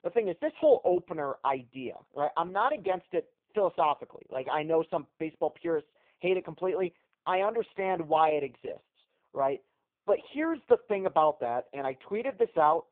The thing is this whole opener idea, right? I'm not against it philosophically. Like I know some baseball purists hate it completely. I understand why it exists, right? But here's the thing about that and I tweeted this out